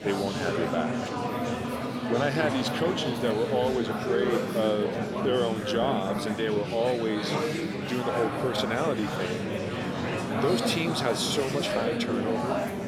They won't have your back. When I had these coaches that were always afraid of their own jobs and they were always doing the whole personality thing, those teams had so much high turnover